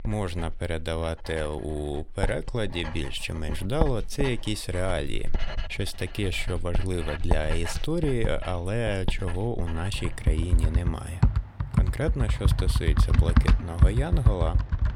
Можна передавати у перекладі, більш чи менш дало, це якісь реалії. Щось таке, що важливе для історії, але чого у нашій країні немає. Конкретно що стосується блакитного Янгола,